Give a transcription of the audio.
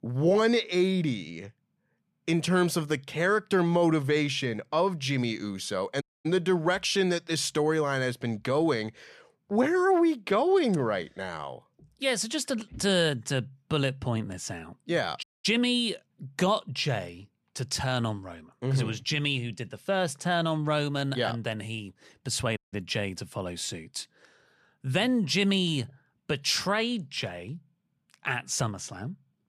180 in terms of the character motivation of jimmy uso and the direction that this storyline has been going where are we going right now yeah so just to, to, to bullet point this out yeah jimmy got jay to turn on roman because mm-hmm. it was jimmy who did the first turn on roman yeah. and then he persuaded jay to follow suit then jimmy betrayed jay at summerslam